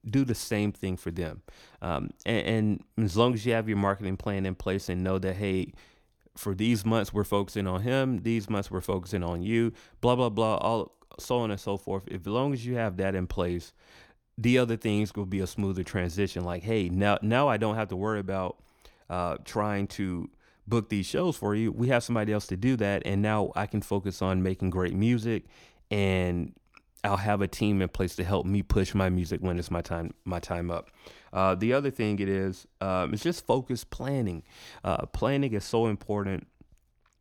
do the same thing for them, um, and, and as long as you have your marketing plan in place and know that hey, for these months we're focusing on him, these months we're focusing on you, blah blah blah, all so on and so forth. If as long as you have that in place, the other things will be a smoother transition. Like hey, now now I don't have to worry about uh, trying to book these shows for you. We have somebody else to do that, and now I can focus on making great music and i'll have a team in place to help me push my music when it's my time my time up uh, the other thing it is um, it's just focus planning uh, planning is so important